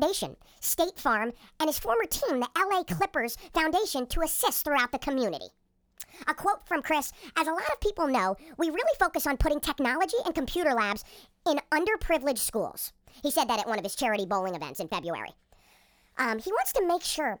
State Farm, and his former team, the LA Clippers Foundation, to assist throughout the community. A quote from Chris As a lot of people know, we really focus on putting technology and computer labs in underprivileged schools. He said that at one of his charity bowling events in February. Um, he wants to make sure